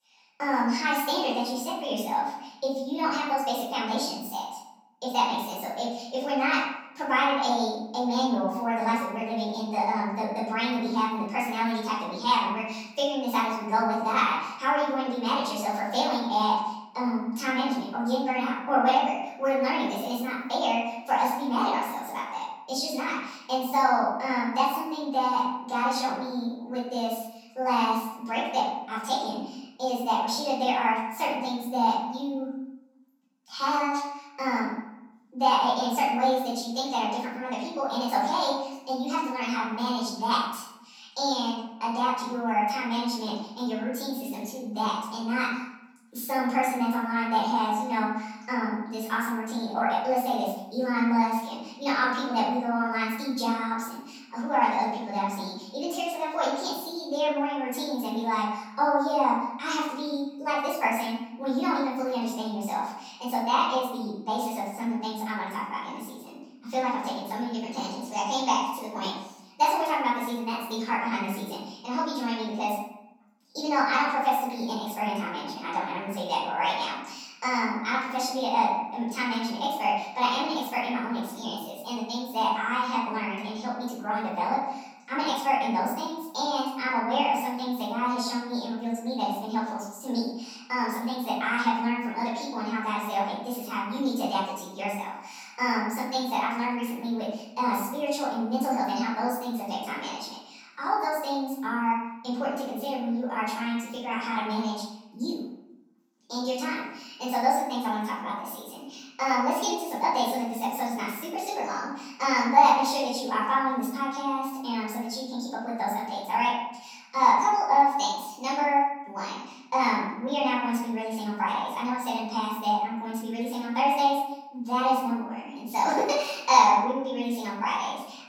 um, high standard that you set for yourself if you don't have those basic foundations set. If that makes sense. So if if we're not provided a a manual for the life that we're living in the um the the brain that we have and the personality type that we have and we're figuring this out as we go with God, how are you going to be mad at yourself for failing at um, time management or getting burnt out or whatever? We're learning this, and it's not fair for us to be mad at ourselves about that it's just not. And so, um that's something that God has shown me with this last break that I've taken is that Rashida there are certain things that you have um that in certain ways that you think that are different from other people and it's okay and you have to learn how to manage that. And Adapt your time management and your routine system to that and not some person that's online that has, you know, um, this awesome routine. Or let's say this Elon Musk and, you know, all the people that we go online, Steve Jobs, and who are the other people that I've seen? Even Terry Saville Foy, you can't see their morning routines and be like, oh, yeah. I have to be like this person when you don't even fully understand yourself. And so that is the basis of some of the things I want to talk about in this season. I feel like I've taken so many different tangents, but I came back to the point. That's what we're talking about this season. That's the heart behind this season. And I hope you join me because. Even though I don't profess to be an expert in time management, I don't. And I'm going to tell you that right now. Um, I don't profess to be a, a time management expert, but I am an expert in my own experiences and the things that I have learned and helped me to grow and develop. I'm an expert in those things, and I'm aware of some things that God has shown me and revealed to me that has been helpful to me. Um, some things that I have learned from other people, and how God has said, okay, this is how you need to adapt it to yourself. Um, some things that I've learned recently with uh spiritual and mental health and how those things affect time management. All of those things are. Important to consider when you are trying to figure out how to manage you and your time. And so, those are the things I want to talk about this season. Um, let's get into some updates so that this episode is not super, super long, um, but make sure that you are following this podcast and so that you can keep up with those updates. All right. A couple of things. Number one, um, we are now going to be releasing on Fridays. I know I've said in the past that I'm going to be releasing on Thursdays. That is no more. And so uh, we will be releasing on Fridays